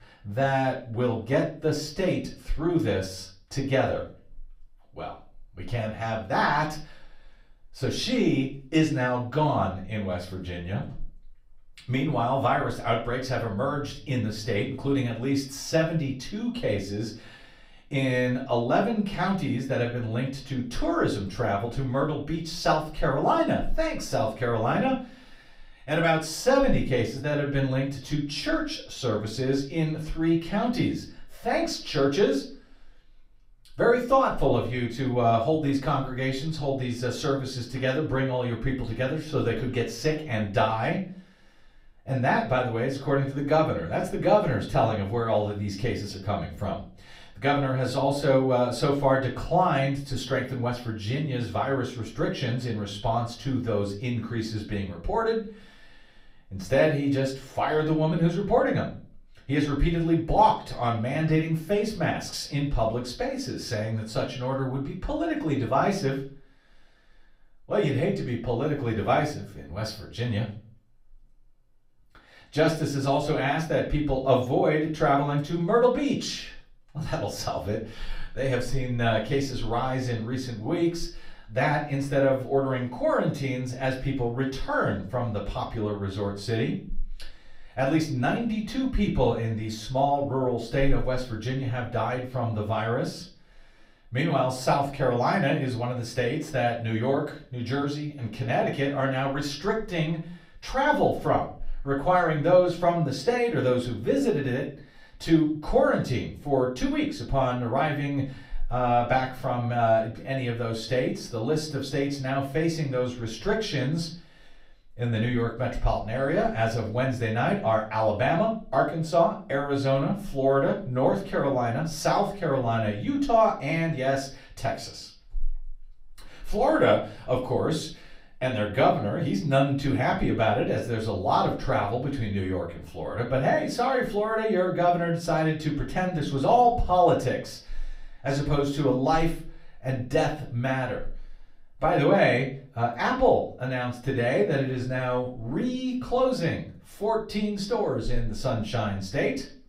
that will get the state through this together. Well, we can't have that. So she. Is now gone in West Virginia. Meanwhile, virus outbreaks have emerged in the state, including at least 72 cases in 11 counties that have been linked to tourism travel to Myrtle Beach, South Carolina. Thanks, South Carolina. And about 70 cases that have been linked to church services in three counties. Thanks, churches. Very thoughtful of you to uh, hold these congregations, hold these uh, services together, bring all your people together so they could get sick and die. And that, by the way, is according to the governor. That's the governor's telling of where all of these cases are coming from. The governor has also uh, so far declined to strengthen West Virginia's virus restrictions in response to those increases being reported. Instead, he just fired the woman who's reporting them. He has repeatedly balked on mandating face masks in public spaces, saying that such an order would be politically divisive. Well, you'd hate to be politically divisive in West Virginia. Justices also asked that people avoid traveling to Myrtle Beach. Well, that'll solve it. They have seen uh, cases rise in recent weeks that instead of ordering quarantines as people return from the popular resort city, at least 92 people in the small rural state of West Virginia have died from the virus. Meanwhile, South Carolina is one of the states that New York, New Jersey, and Connecticut are now restricting travel from, requiring those from the state or those who visited it to quarantine for two weeks upon arriving uh, back from uh, any of those states. The list of states now facing those restrictions in the New York metropolitan area as of Wednesday night are Alabama, Arkansas, Arizona, Florida, North Carolina, South Carolina, Utah and yes, Texas. Florida, of course, and their governor, he's none too happy about it as there's a lot of travel between New York and Florida. But hey, sorry Florida, your governor decided to pretend this was all politics as opposed to a life and death matter. By the way, uh, Apple announced today that it is now reclosing 14 stores in the Sunshine State